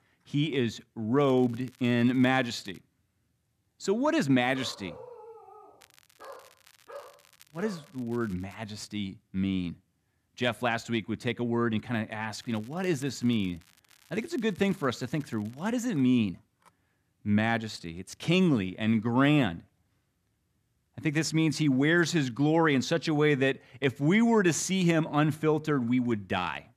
He is robed in majesty. So, what is majesty? What does the word majesty mean? Jeff last week would take a word and kind of ask, you know, what does this mean? I think it's a good thing for us to think through what does it mean, majesty? It's kingly and grand. I think this means he wears his glory in such a way that if we were to see him unfiltered, we would die.